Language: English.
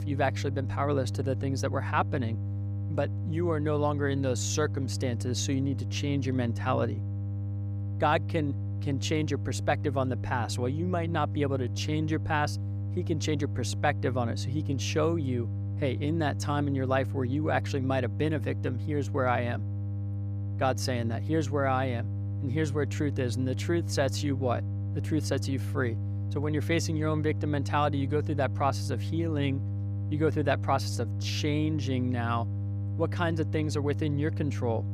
you've actually been powerless to the things that were happening, but you are no longer in those circumstances. So you need to change your mentality. God can. Can change your perspective on the past. While you might not be able to change your past, He can change your perspective on it. So He can show you, hey, in that time in your life where you actually might have been a victim, here's where I am. God's saying that. Here's where I am. And here's where truth is. And the truth sets you what? The truth sets you free. So when you're facing your own victim mentality, you go through that process of healing. You go through that process of changing now. What kinds of things are within your control